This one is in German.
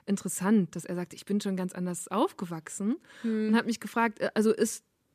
interessant, dass er sagt, ich bin schon ganz anders aufgewachsen hm. und hat mich gefragt. Also ist,